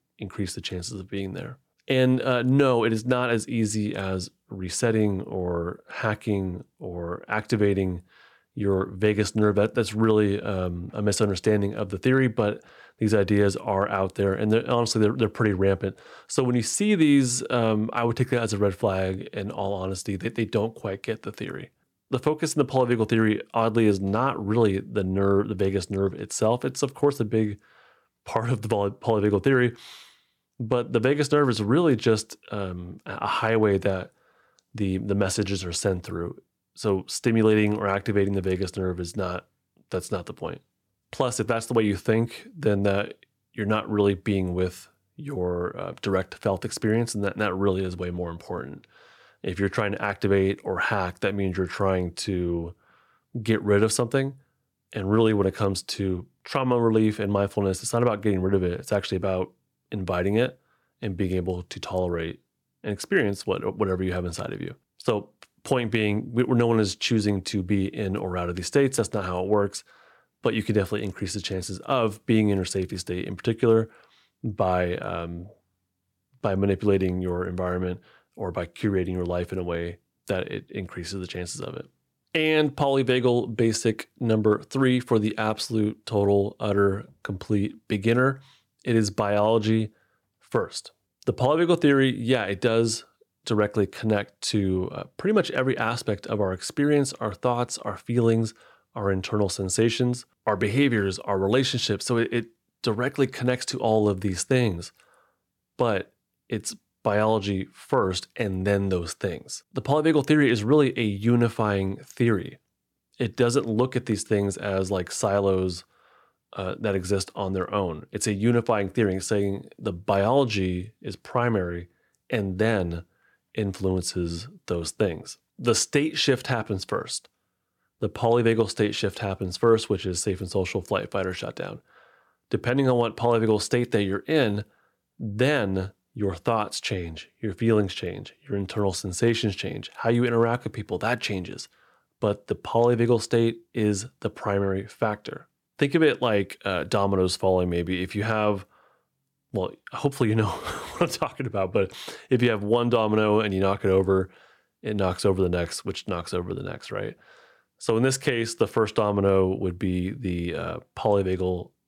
increase the chances of being there. And uh, no, it is not as easy as resetting or hacking or activating your vagus nerve. That, that's really um, a misunderstanding of the theory. But these ideas are out there. And they're, honestly, they're, they're pretty rampant. So when you see these, um, I would take that as a red flag, in all honesty, that they, they don't quite get the theory. The focus in the polyvagal theory, oddly, is not really the nerve, the vagus nerve itself. It's of course, a big Part of the poly- polyvagal theory, but the vagus nerve is really just um, a highway that the the messages are sent through. So, stimulating or activating the vagus nerve is not that's not the point. Plus, if that's the way you think, then that you're not really being with your uh, direct felt experience, and that and that really is way more important. If you're trying to activate or hack, that means you're trying to get rid of something, and really, when it comes to Trauma relief and mindfulness. It's not about getting rid of it. It's actually about inviting it and being able to tolerate and experience what whatever you have inside of you. So, point being, we, no one is choosing to be in or out of these states. That's not how it works. But you can definitely increase the chances of being in a safety state, in particular, by um, by manipulating your environment or by curating your life in a way that it increases the chances of it. And polyvagal basic number three for the absolute, total, utter, complete beginner. It is biology first. The polyvagal theory, yeah, it does directly connect to uh, pretty much every aspect of our experience, our thoughts, our feelings, our internal sensations, our behaviors, our relationships. So it, it directly connects to all of these things, but it's Biology first and then those things. The polyvagal theory is really a unifying theory. It doesn't look at these things as like silos uh, that exist on their own. It's a unifying theory saying the biology is primary and then influences those things. The state shift happens first. The polyvagal state shift happens first, which is safe and social, flight, fighter, shutdown. Depending on what polyvagal state that you're in, then your thoughts change, your feelings change, your internal sensations change. How you interact with people, that changes. But the polyvagal state is the primary factor. Think of it like uh, dominoes falling maybe. If you have, well, hopefully you know what I'm talking about, but if you have one domino and you knock it over, it knocks over the next, which knocks over the next, right? So in this case, the first domino would be the uh, polyvagal